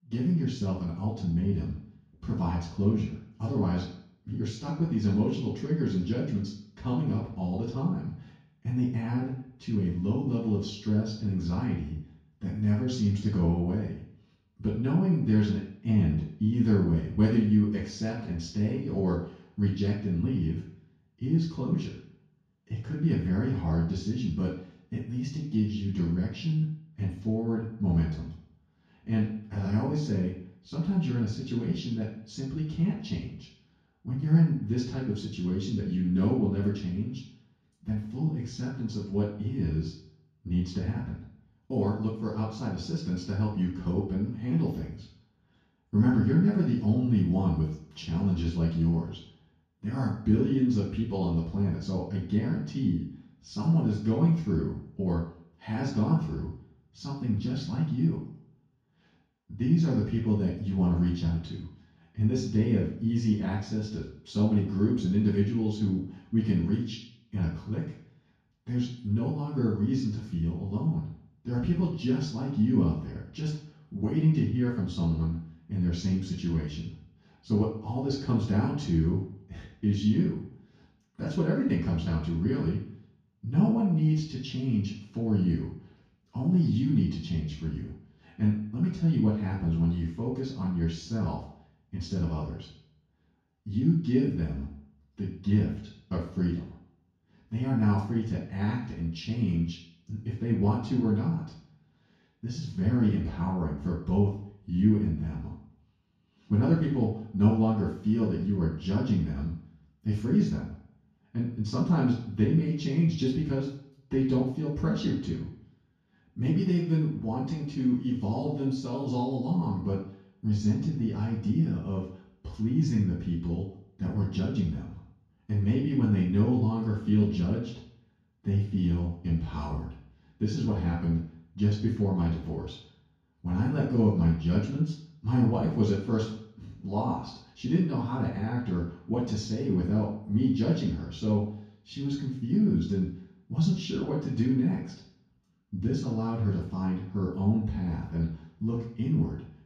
Giving yourself an ultimatum. Provides closure. Otherwise, you're stuck with these emotional triggers and judgments coming up all the time. And they add to a low level of stress and anxiety that never seems to go away. But knowing there's an end either way, whether you accept and stay or reject and leave, is closure. It could be a very hard decision, but at least it gives you direction and forward momentum. And as I always say, Sometimes you're in a situation that simply can't change. When you're in this type of situation that you know will never change, then full acceptance of what is needs to happen. Or look for outside assistance to help you cope and handle things. Remember, you're never the only one with challenges like yours. There are billions of people on the planet, so I guarantee someone is going through or has gone through something just like you. These are the people that you want to reach out to. In this day of easy access to so many groups and individuals who we can reach in a click, there's no longer a reason to feel alone. There are people just like you out there, just waiting to hear from someone in their same situation. So, what all this comes down to is you. That's what everything comes down to, really. No one needs to change for you, only you need to change for you and let me tell you what happens when you focus on yourself instead of others you give them the gift of freedom they are now free to act and change if they want to or not this is very empowering for both you and them when other people no longer feel that you are judging them they freeze them and, and sometimes they may change just because they don't feel pressured to Maybe they've been wanting to evolve themselves all along, but resented the idea of pleasing the people that were judging them. And maybe when they no longer feel judged, they feel empowered. This is what happened just before my divorce. When I let go of my judgments, my wife was at first lost. She didn't know how to act or what to say without me judging her, so she was confused and wasn't sure what to do next. This allowed her to find her own path and look inward